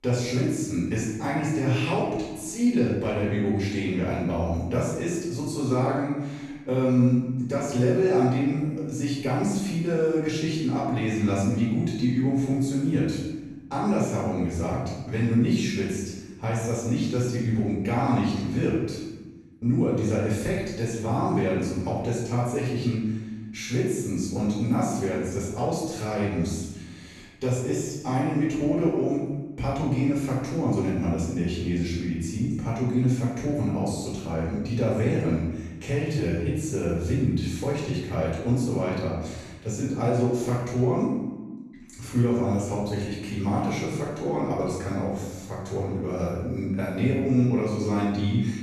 Das Schwitzen ist eines der Hauptziele bei der Übung Stehen wir ein Baum. Das ist sozusagen. Das Level, an dem sich ganz viele Geschichten ablesen lassen, wie gut die Übung funktioniert. Andersherum gesagt, wenn du nicht schwitzt, heißt das nicht, dass die Übung gar nicht wirkt. Nur dieser Effekt des Warmwerdens und auch des tatsächlichen Schwitzens und Nasswerdens, des Austreibens, das ist eine Methode, um Pathogene Faktoren, so nennt man das in der chinesischen Medizin, pathogene Faktoren auszutreiben, die da wären. Kälte, Hitze, Wind, Feuchtigkeit und so weiter. Das sind also Faktoren. Früher waren das hauptsächlich klimatische Faktoren, aber das kann auch Faktoren über Ernährung oder so sein, die